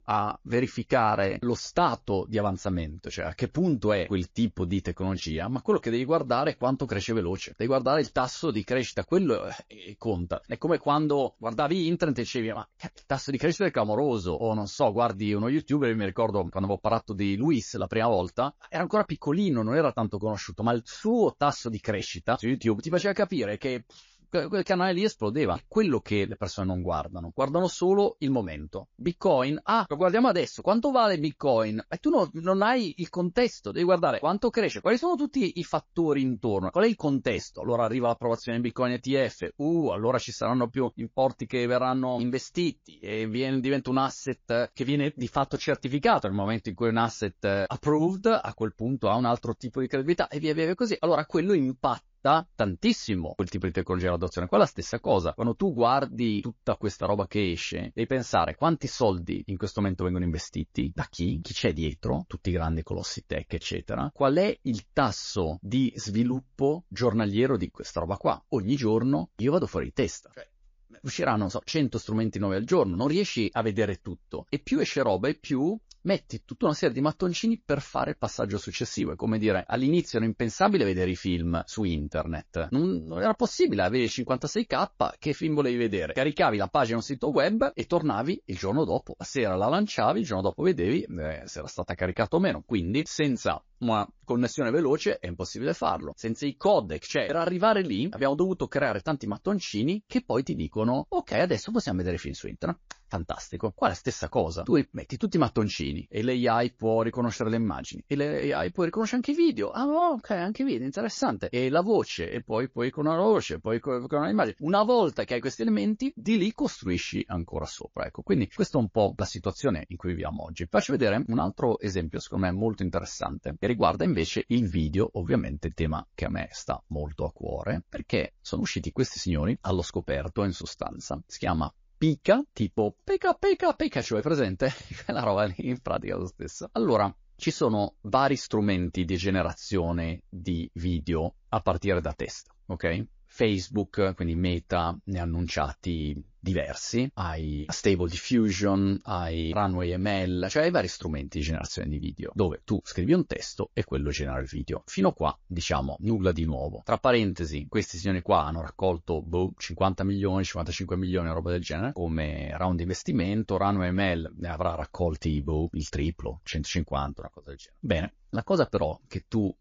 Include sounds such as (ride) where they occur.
a verificare lo stato di avanzamento, cioè a che punto è quel tipo di tecnologia. Ma quello che devi guardare è quanto cresce veloce, devi guardare il tasso di crescita, quello è, è, è, conta. È come quando guardavi internet e dicevi: Ma il tasso di crescita è clamoroso. O non so, guardi uno youtuber. Mi ricordo quando avevo parlato di Luis la prima volta, era ancora piccolino, non era tanto conosciuto. Ma il suo tasso di crescita su YouTube ti faceva capire che. Pff, quel canale lì esplodeva. Quello che le persone non guardano, guardano solo il momento. Bitcoin, ah, lo guardiamo adesso, quanto vale Bitcoin? Ma tu no, non hai il contesto, devi guardare quanto cresce, quali sono tutti i fattori intorno, qual è il contesto? Allora arriva l'approvazione di Bitcoin ETF, uh, allora ci saranno più importi che verranno investiti, e viene, diventa un asset che viene di fatto certificato nel momento in cui un asset approved, a quel punto ha un altro tipo di credibilità, e via via via così. Allora quello impatta. Da tantissimo quel tipo di tecnologia adozione. Quella la stessa cosa. Quando tu guardi tutta questa roba che esce, devi pensare quanti soldi in questo momento vengono investiti da chi? Chi c'è dietro? Tutti i grandi, colossi Tech, eccetera. Qual è il tasso di sviluppo giornaliero di questa roba qua? Ogni giorno io vado fuori di Cioè okay. usciranno, non so, 100 strumenti nuovi al giorno. Non riesci a vedere tutto. E più esce roba, e più. Metti tutta una serie di mattoncini per fare il passaggio successivo. È come dire, all'inizio era impensabile vedere i film su internet. Non era possibile avere il 56k. Che film volevi vedere? Caricavi la pagina un sito web e tornavi il giorno dopo. La sera la lanciavi. Il giorno dopo vedevi eh, se era stata caricata o meno. Quindi senza. Una connessione veloce è impossibile farlo senza i codec cioè per arrivare lì abbiamo dovuto creare tanti mattoncini che poi ti dicono ok adesso possiamo vedere i film su internet fantastico qua è la stessa cosa tu metti tutti i mattoncini e l'AI può riconoscere le immagini e l'AI può riconoscere anche i video Ah, ok anche video interessante e la voce e poi puoi con una voce e poi con una immagine, una volta che hai questi elementi di lì costruisci ancora sopra ecco quindi questa è un po la situazione in cui viviamo oggi faccio vedere un altro esempio secondo me molto interessante è Riguarda invece il video, ovviamente il tema che a me sta molto a cuore, perché sono usciti questi signori allo scoperto in sostanza. Si chiama Pika, tipo Pika Pika Pika, ci vuoi presente? Quella (ride) roba lì in pratica lo stesso. Allora, ci sono vari strumenti di generazione di video a partire da Test, ok? Facebook, quindi Meta ne ha annunciati diversi, hai Stable Diffusion, hai Runway ML, cioè hai vari strumenti di generazione di video, dove tu scrivi un testo e quello genera il video. Fino qua diciamo nulla di nuovo. Tra parentesi, questi signori qua hanno raccolto boh, 50 milioni, 55 milioni, una roba del genere, come round di investimento, Runway ML ne avrà raccolti boh, il triplo, 150, una cosa del genere. Bene, la cosa però che tu